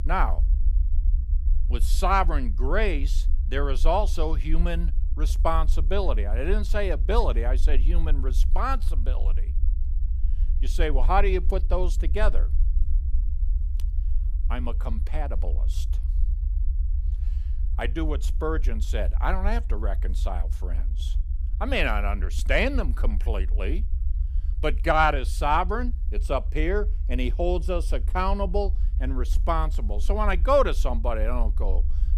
Now, with sovereign grace, there is also human responsibility. I didn't say ability, I said human responsibility. You say, well, how do you put those together? I'm a compatibilist. I do what Spurgeon said I don't have to reconcile friends, I may not understand them completely. But God is sovereign. It's up here, and He holds us accountable and responsible. So when I go to somebody, I don't go. Uh,